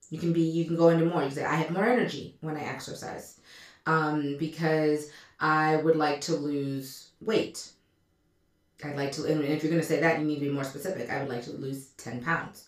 You can be you can go into more. You can say I have more energy when I exercise. Um, because I would like to lose weight. I'd like to and if you're gonna say that, you need to be more specific. I would like to lose 10 pounds